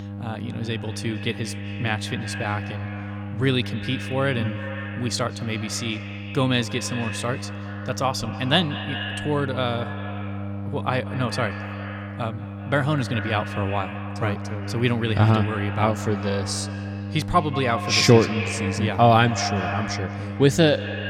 uh, you know is able to get his match fitness back and really compete for it, mm-hmm. and we start to maybe see Gomez get some more starts, that's awesome. And then toward uh well, I no sorry, Um Berhane is going to be out for a while, right? October. So we don't really have uh-huh. to worry about out for this. He's probably out for the shortened season. season. Yeah. Yeah. Oh, I'm sure. I'm sure yeah. with a.